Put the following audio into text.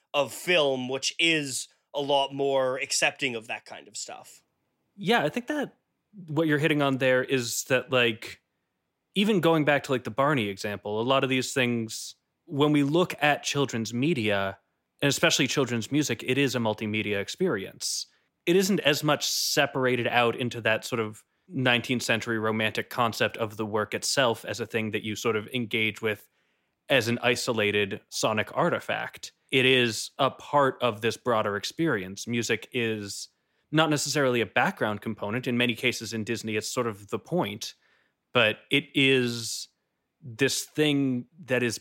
of film, which is a lot more accepting of that kind of stuff. Yeah, I think that what you're hitting on there is that, like, even going back to like the Barney example, a lot of these things, when we look at children's media, and especially children's music, it is a multimedia experience. It isn't as much separated out into that sort of 19th century romantic concept of the work itself as a thing that you sort of engage with as an isolated sonic artifact it is a part of this broader experience music is not necessarily a background component in many cases in disney it's sort of the point but it is this thing that is